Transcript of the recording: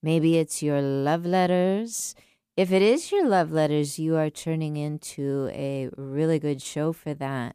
maybe it's your love letters. If it is your love letters, you are turning into a really good show for that.